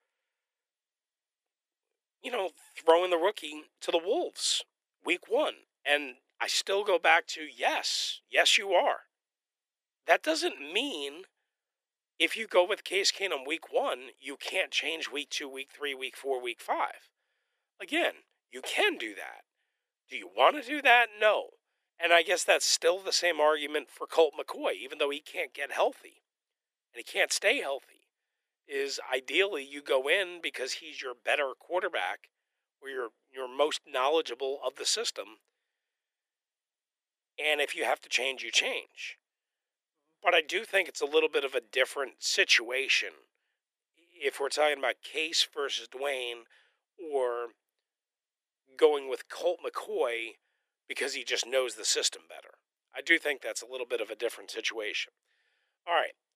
you know throwing the rookie to the wolves week 1 and I still go back to yes, yes you are. That doesn't mean if you go with Case on week one, you can't change week two, week three, week four, week five. Again, you can do that. Do you want to do that? No. And I guess that's still the same argument for Colt McCoy, even though he can't get healthy, and he can't stay healthy. Is ideally you go in because he's your better quarterback or your your most knowledgeable of the system. And if you have to change, you change. But I do think it's a little bit of a different situation if we're talking about Case versus Dwayne, or going with Colt McCoy because he just knows the system better. I do think that's a little bit of a different situation. All right,